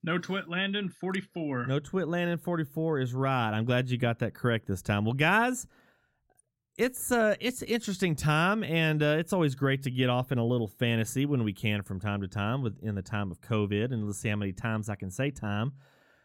No twit, Landon. Forty-four. No twit, Landon. Forty-four is right. I'm glad you got that correct this time. Well, guys, it's uh it's an interesting time, and uh, it's always great to get off in a little fantasy when we can from time to time in the time of COVID. And let's see how many times I can say time